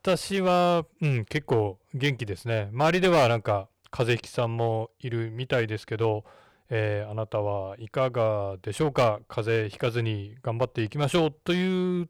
私は、うん、結構元気ですね。周りではなんか風邪引きさんもいるみたいですけど、えー、あなたはいかがでしょうか風邪引かずに頑張っていきましょうという